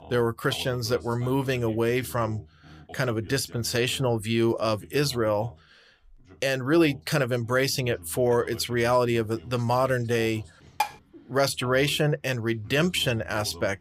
there were Christians that were moving away from kind of a dispensational view of Israel and really kind of embracing it for its reality of the modern day restoration and redemption